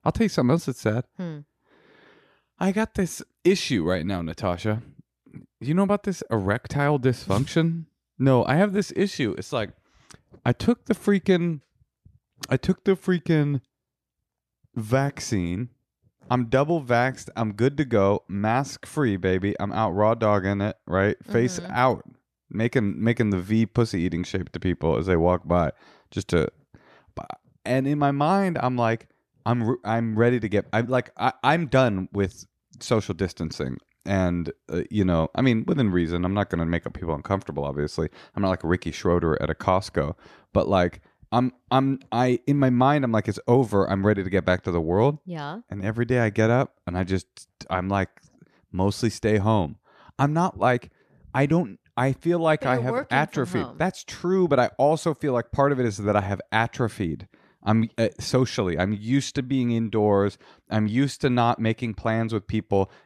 tell you something else that's sad. Hmm. I got this issue right now, Natasha. You know about this erectile dysfunction? no, I have this issue. It's like I took the freaking I took the freaking vaccine. I'm double vaxxed. I'm good to go. Mask free, baby. I'm out raw dogging it, right? Mm-hmm. Face out. Making making the V pussy eating shape to people as they walk by, just to, and in my mind I'm like I'm re- I'm ready to get I'm like I am done with social distancing and uh, you know I mean within reason I'm not gonna make up people uncomfortable obviously I'm not like Ricky Schroeder at a Costco but like I'm I'm I in my mind I'm like it's over I'm ready to get back to the world yeah and every day I get up and I just I'm like mostly stay home I'm not like I don't. I feel like They're I have atrophied. That's true, but I also feel like part of it is that I have atrophied. I'm uh, socially. I'm used to being indoors. I'm used to not making plans with people.